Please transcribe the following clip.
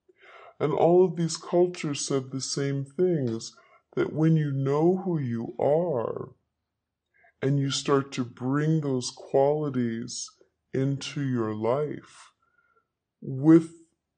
And all of these cultures said the same things, that when you know who you are and you start to bring those qualities into your life with